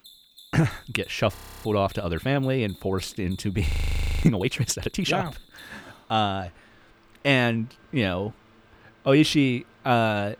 get shuffled off to other family, and forced into being a waitress at a tea shop. Yeah. Uh, and, you know, Oishi, uh, you